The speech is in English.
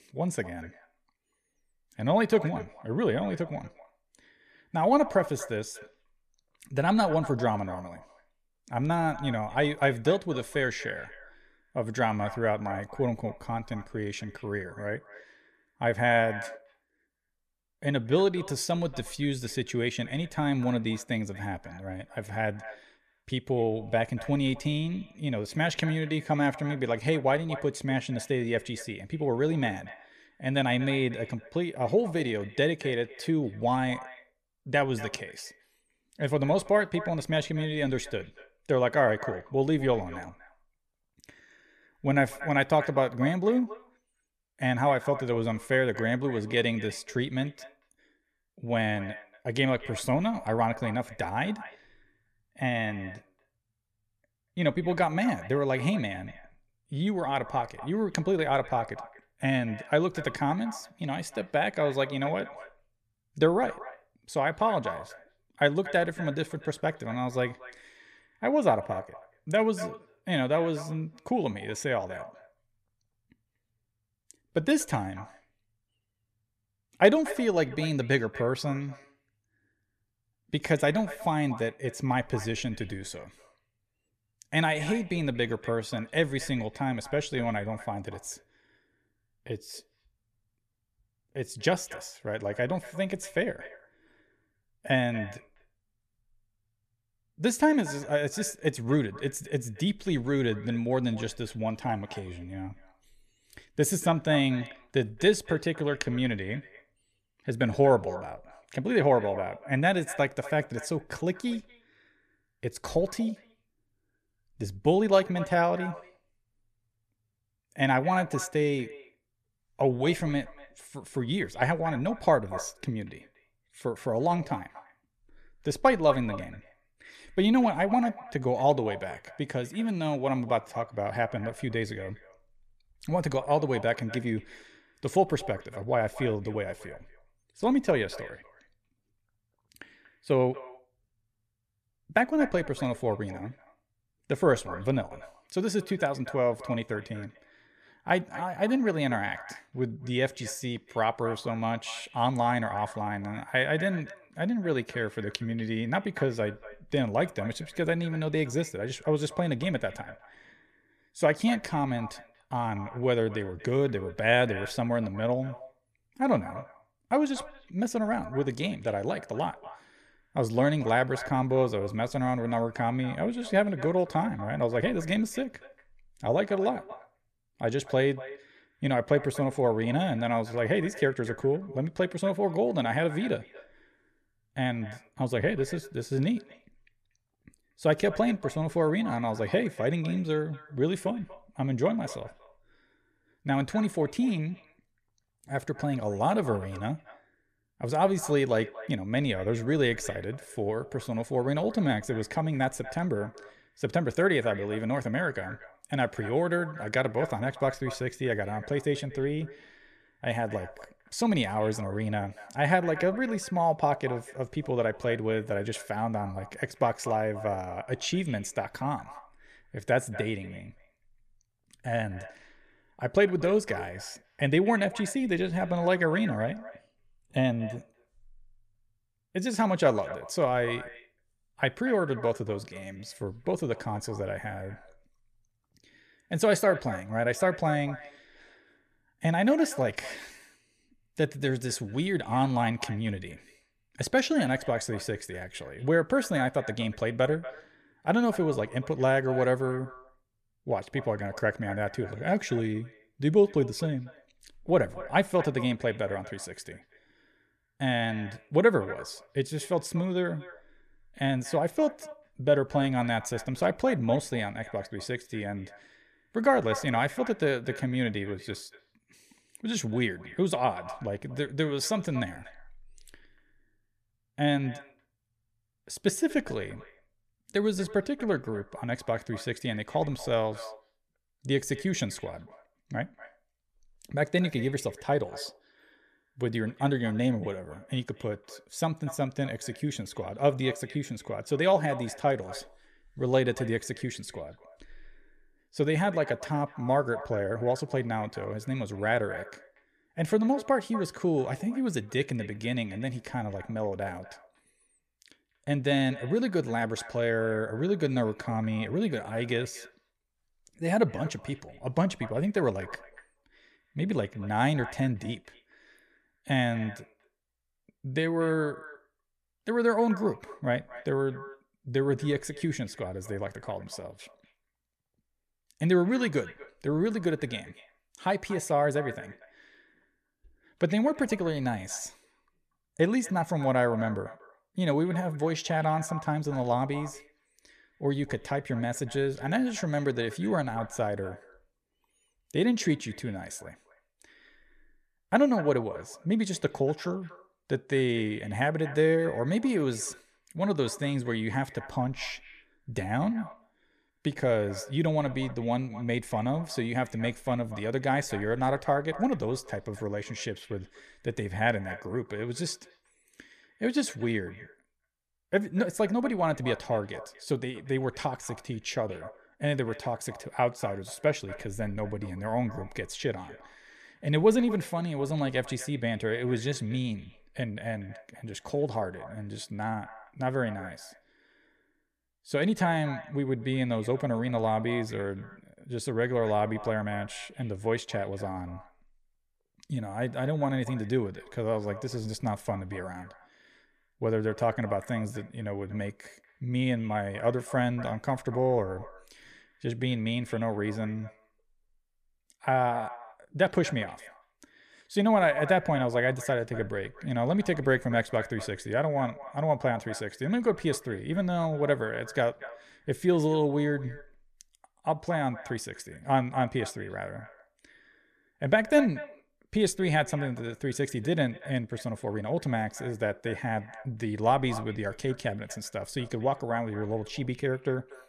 once again, and I only took one. I really only took one. Now, I wanna preface this that I'm not one for drama normally. I'm not, you know, I, I've dealt with a fair share of drama throughout my quote unquote content creation career, right? I've had an ability to somewhat diffuse the situation anytime one of these things have happened, right? I've had people back in 2018, you know, the Smash community come after me, be like, hey, why didn't you put Smash in the state of the FGC? And people were really mad. And then I made a complete, a whole video dedicated to why that was the case. And for the most part, people in the Smash community understood. They're like, all right, cool, we'll leave you alone now. When I, when I talked about Granblue and how I felt that it was unfair that Granblue was getting this treatment when a game like Persona, ironically enough, died and, you know, people got mad. They were like, hey man, you were out of pocket. You were completely out of pocket. And I looked at the comments, you know, I stepped back. I was like, you know what? They're right. So I apologized. I looked at it from a different perspective and I was like, I was out of pocket. That was... You know, that wasn't cool of me to say all that. But this time, I don't feel like being the bigger person because I don't find that it's my position to do so. And I hate being the bigger person every single time, especially when I don't find that it's it's it's justice, right? Like I don't think it's fair. And this time is it's just it's rooted it's it's deeply rooted than more than just this one time occasion yeah you know? this is something that this particular community has been horrible about completely horrible about and that is like the fact that it's so clicky it's culty this bully like mentality and i wanted to stay away from it for, for years i have wanted no part of this community for, for a long time despite loving the game but you know what? I wanted to go all the way back because even though what I'm about to talk about happened a few days ago, I want to go all the way back and give you the full perspective of why I feel the way I feel. So let me tell you a story. So back when I played Persona 4 Arena, the first one, Vanilla. So this is 2012, 2013. I, I, I didn't really interact with the FGC proper so much, online or offline. And I, I didn't I didn't really care for the community, not because I didn't like them. It's just because I didn't even know they existed. I just I was just playing a game at that time, so I can't comment on whether they were good, they were bad, they were somewhere in the middle. I don't know. I was just messing around with a game that I liked a lot. I was learning labrys combos. I was messing around with Narukami. I was just having a good old time, right? And I was like, hey, this game is sick. I like it a lot. I just played, you know, I played Persona 4 Arena, and then I was like, hey, these characters are cool. Let me play Persona 4 Golden. I had a Vita, and I was like, hey, this is this is neat. So I kept playing Persona 4 Arena and I was like, "Hey, fighting games are really fun. I'm enjoying myself." Now in 2014, after playing a lot of Arena, I was obviously like, you know, many other's really excited for Persona 4 Arena Ultimax. It was coming that September, September 30th I believe in North America, and I pre-ordered, I got it both on Xbox 360, I got it on PlayStation 3. I had like so many hours in Arena. I had like a really small pocket of, of people that I played with that I just found on like Xbox Live uh, Achievements.com, if that's dating me. And I played with those guys and they weren't FGC. They just happened to like Arena, right? And it's just how much I loved it. So I, I pre ordered both of those games for both of the consoles that I had. And so I started playing, right? I started playing and I noticed like, That there's this weird online community. Especially on Xbox 360, actually. Where personally I thought the game played better. I don't know if it was like input lag or whatever. Watch, people are gonna correct me on that too. Like, actually, they both played the same. Whatever. I felt that the game played better on 360. And whatever it was. It just felt smoother. And so I felt better playing on that system. So I played mostly on Xbox 360, and regardless, you know, I felt that the, the community was just it was just weird it was odd like there, there was something there and specifically there was this particular group on xbox 360 and they called themselves the execution squad right back then you could give yourself titles with your under your name or whatever and you could put something something execution squad of the execution squad so they all had these titles related to the execution squad so they had like a top Margaret player who also played Naoto. His name was Raderick. And for the most part, he was cool. I think he was a dick in the beginning, and then he kind of like mellowed out. And then a really good Labras player, a really good Narukami, a really good Igis. They had a bunch of people. A bunch of people. I think they were like maybe like nine or ten deep. And they were they were their own group, right? They were they were the execution squad as they like to call themselves. And they were really good. They were really good at the game. High PSRs, everything. But they weren't particularly nice, at least not from what I remember. You know, we would have voice chat on sometimes in the lobbies, or you could type your messages. And I just remember that if you were an outsider, they didn't treat you too nicely. I don't know what it was. Maybe just the culture that they inhabited there, or maybe it was one of those things where you have to punch down because you don't want to be the one made fun of so you have to make fun of the other guy so you're not a target one of those type of relationships with that they've had in that group it was just it was just weird it's like nobody wanted to be a target so they they were toxic to each other and they were toxic to outsiders especially because then nobody in their own group gets shit on and it wasn't even funny it wasn't like fgc banter it was just mean and and, and just cold-hearted and just not not very nice so, anytime we would be in those open arena lobbies or just a regular lobby player match and the voice chat was on, you know, I, I didn't want anything to do with it because I was like, this is just not fun to be around. Whether they're talking about things that, you know, would make me and my other friend uncomfortable or just being mean for no reason, uh, that pushed me off. So you know what? I, at that point, I was like, I decided to take a break. You know, let me take a break from Xbox 360. I don't want, I don't want to play on 360. I'm gonna to go to PS3. Even though whatever, it's got, it feels a little weird. I'll play on 360 on, on PS3 rather. And back then, PS3 had something that the 360 didn't in Persona 4 and Ultimax is that they had the lobbies with the arcade cabinets and stuff, so you could walk around with your little Chibi character